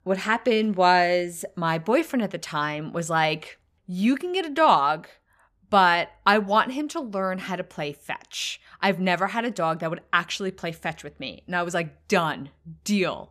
what happened was my boyfriend at the time was like, you can get a dog. But I want him to learn how to play fetch. I've never had a dog that would actually play fetch with me. And I was like, done, deal,